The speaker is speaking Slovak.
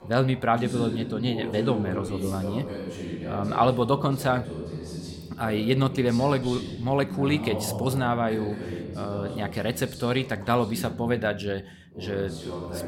veľmi pravdepodobne to nevedomé rozhodovanie. Um, alebo dokonca aj jednotlivé molekuly, keď spoznávajú uh, nejaké receptory, tak dalo by sa povedať, že, že